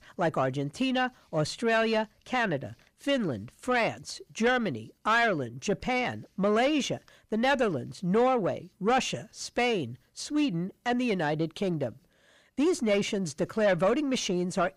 like Argentina, Australia, Canada. Finland, France, Germany, Ireland, Japan, Malaysia, the Netherlands, Norway, Russia, Spain, Sweden, and the United Kingdom. These nations declare voting machines are